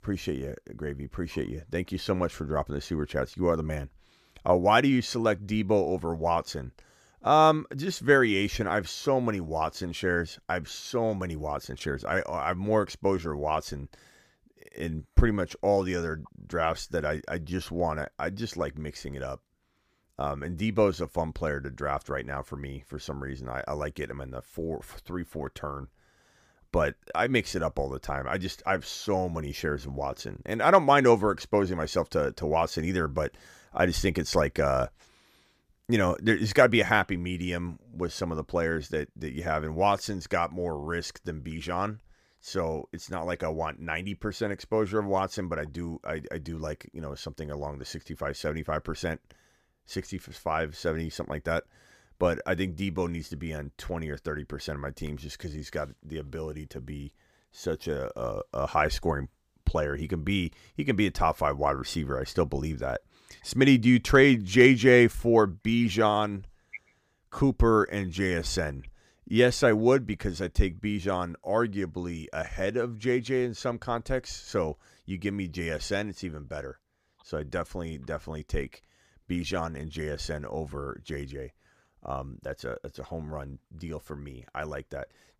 you, Gravy. Appreciate you. Thank you so much for dropping the sewer chats. You are the man. Uh, why do you select Debo over Watson? Um, just variation. I have so many Watson shares. I have so many Watson shares. I I have more exposure to Watson in pretty much all the other drafts that I, I just want. to I just like mixing it up. Um, and Debo's a fun player to draft right now for me for some reason. I, I like getting him in the 3-4 four, four turn. But I mix it up all the time. I just, I have so many shares of Watson. And I don't mind overexposing myself to, to Watson either, but I just think it's like, uh, you know, there's got to be a happy medium with some of the players that, that you have, and Watson's got more risk than Bijan, so it's not like I want 90% exposure of Watson, but I do I, I do like you know something along the 65, 75%, 65, 70, something like that. But I think Debo needs to be on 20 or 30% of my teams just because he's got the ability to be such a a, a high scoring player. He can be he can be a top five wide receiver. I still believe that. Smitty, do you trade JJ for Bijan, Cooper, and JSN? Yes, I would because I take Bijan arguably ahead of JJ in some contexts. So you give me JSN, it's even better. So I definitely, definitely take Bijan and JSN over JJ. Um, that's a that's a home run deal for me. I like that.